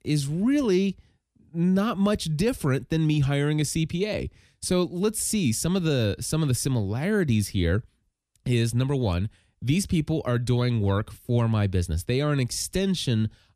is really not much different than me hiring a CPA. So let's see some of the some of the similarities here is number 1 these people are doing work for my business they are an extension